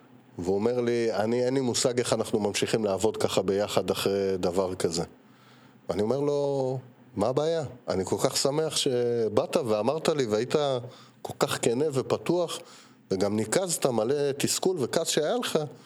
והוא אומר לי, אני אין לי מושג איך אנחנו ממשיכים לעבוד ככה ביחד אחרי דבר כזה. ואני אומר לו, מה הבעיה? אני כל כך שמח שבאת ואמרת לי והיית כל כך כנה ופתוח, וגם ניקזת מלא תסכול וכעס שהיה לך,